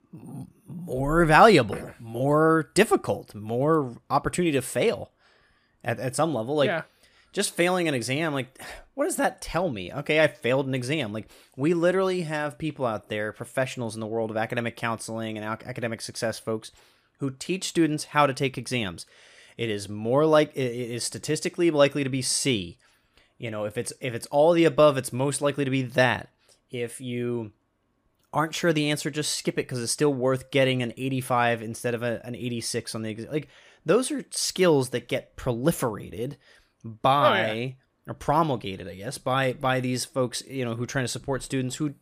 more valuable, more difficult, more opportunity to fail at, at some level. Like, yeah. just failing an exam, like, what does that tell me? Okay, I failed an exam. Like, we literally have people out there, professionals in the world of academic counseling and ac- academic success folks who teach students how to take exams. It is more like it is statistically likely to be C. You know, if it's if it's all of the above, it's most likely to be that. If you aren't sure the answer, just skip it because it's still worth getting an eighty-five instead of a, an eighty-six on the exam. Like those are skills that get proliferated by oh, yeah. or promulgated, I guess, by by these folks you know who are trying to support students who